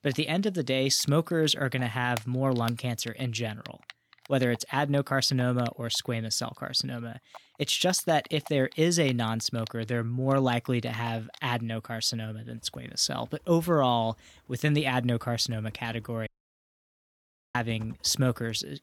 But at the end of the day, smokers are going to have more lung cancer in general, whether it's adenocarcinoma or squamous cell carcinoma. It's just that if there is a non smoker, they're more likely to have adenocarcinoma than squamous cell. But overall, within the adenocarcinoma category, having smokers